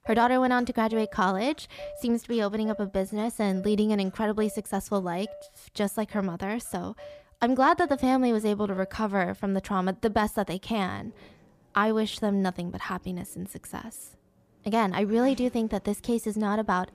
her daughter went on to graduate college seems to be opening up a business and leading an incredibly successful life just like her mother so i'm glad that the family was able to recover from the trauma the best that they can i wish them nothing but happiness and success. again i really do think that this case is not about